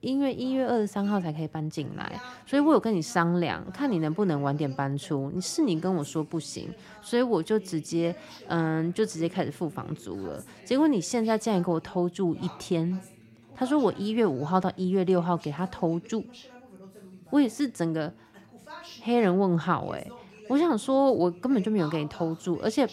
因月一月二十三号才可以搬进来，所以我有跟你商量，看你能不能晚点搬出。你是你跟我说不行，所以我就直接嗯，就直接开始付房租了。结果你现在竟然给我偷住一天！他说我一月五号到一月六号给他偷住，我也是整个黑人问号诶、欸，我想说我根本就没有给你偷住，而且